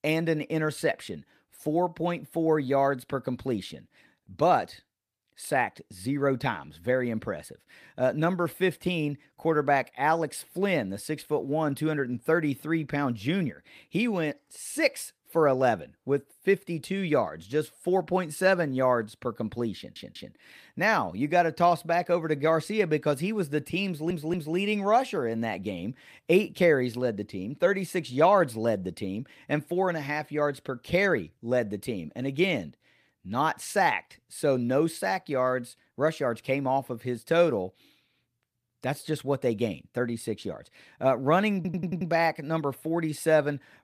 and an interception, 4.4 yards per completion. But sacked zero times very impressive uh, number 15 quarterback alex flynn the six foot one 233 pound junior he went six for 11 with 52 yards just 4.7 yards per completion now you got to toss back over to garcia because he was the team's leading rusher in that game eight carries led the team thirty six yards led the team and four and a half yards per carry led the team and again not sacked so no sack yards rush yards came off of his total that's just what they gained 36 yards uh, running back number 47